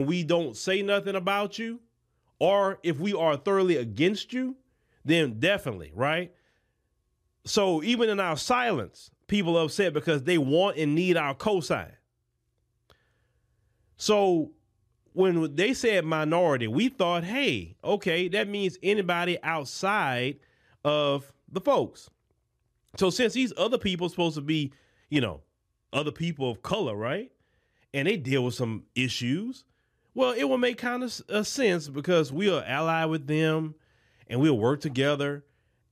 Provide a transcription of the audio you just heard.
we don't say nothing about you, or if we are thoroughly against you, then definitely right so even in our silence people upset because they want and need our co-sign so when they said minority we thought hey okay that means anybody outside of the folks so since these other people are supposed to be you know other people of color right and they deal with some issues well it will make kind of a sense because we are allied with them and we'll work together,